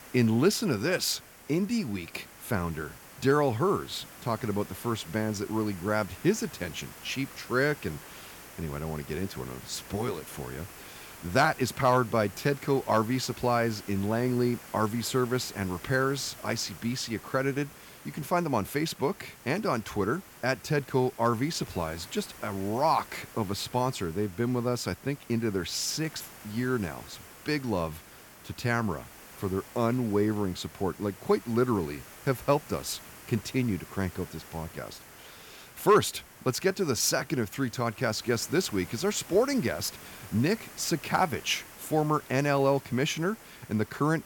in Listen to This, Indie Week founder Daryl Hers, talking about the first bands that really grabbed his attention Cheap Trick and. Anyway, I don't want to get into it. I'll spoil it for you. That is powered by Tedco RV Supplies in Langley, RV Service and Repairs, ICBC accredited. You can find them on Facebook and on Twitter at Tedco RV Supplies. Just a rock of a sponsor. They've been with us, I think, into their sixth year now. So big love to Tamara. For their unwavering support, like quite literally, have helped us continue to crank out this podcast. First, let's get to the second of three podcast guests this week is our sporting guest, Nick Sakavich, former NLL commissioner and the current